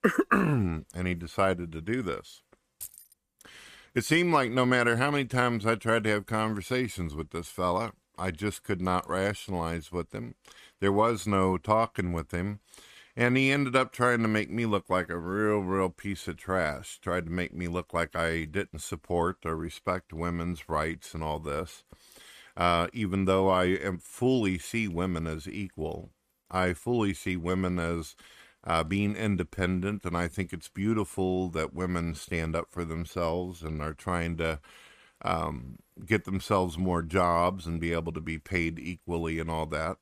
and he decided to do this. It seemed like no matter how many times I tried to have conversations with this fella, I just could not rationalize with him. There was no talking with him. And he ended up trying to make me look like a real, real piece of trash. Tried to make me look like I didn't support or respect women's rights and all this. Uh, even though i am fully see women as equal i fully see women as uh, being independent and i think it's beautiful that women stand up for themselves and are trying to um, get themselves more jobs and be able to be paid equally and all that